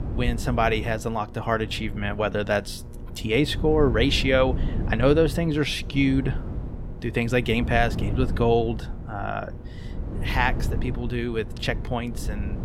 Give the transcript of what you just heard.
when somebody has unlocked a hard achievement whether that's t a score ratio I know those things are skewed do things like game pass games with gold uh hacks that people do with checkpoints and